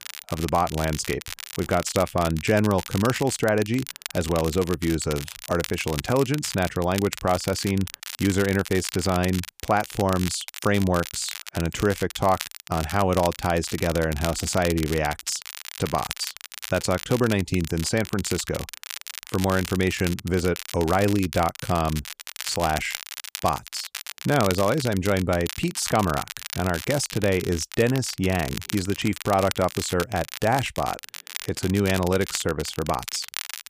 of the bot landscape. We've got stuff on general commercial strategy, as well as overviews of artificial intelligence, natural language processing, user interface design, platforms, frameworks, and a terrific talk on how it all ties together and how society reacts to bots that's october 19th in san francisco for more information visit o'reilly.com slash bots now as always i'm joined by pete scammarak and our guest today is dennis yang he's the chief product officer at dashbot it's a new analytics service for bots